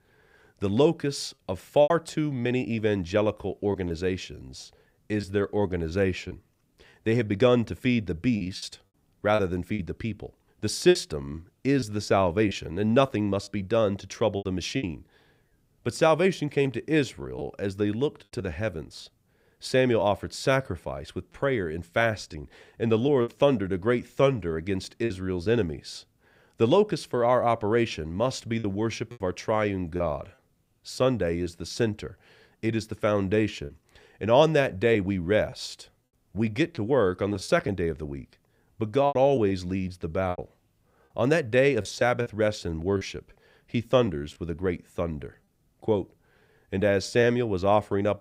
The locus of far too many evangelical organizations is their organization. They have begun to feed the beast rather than feed the people. The system is the salvation, and nothing must be done to trouble the machine. But salvation came to Israel as they looked to the heavens. Samuel offered sacrifice with prayer and fasting, and the Lord thundered a great thunder against Israel's enemies. The locus for our operation must be the worship of our triune God. Sunday is the center, it is the foundation, and on that day we rest. We get to work on the second day of the week, but God always leads the battle. On that day of Sabbath rest and worship, he thunders with a great thunder. Quote, and as Samuel was offering up